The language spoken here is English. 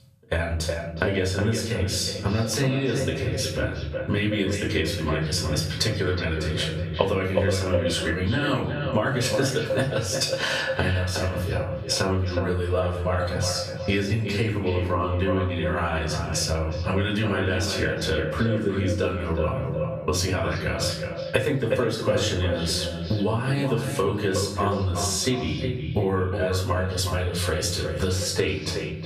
and I guess in this case, I'm not saying it is the case, but maybe it's the case with Marcus in this particular meditation. Although I can hear some of you screaming, no, Marcus is the best. I know some of you. Some of you really love Marcus. He is incapable of wrongdoing in your eyes. And so I'm going to do my best here to prove that he's done no wrong. We'll see how that goes. I think the first question is why the focus on the city, or as Marcus might have phrased it, the state?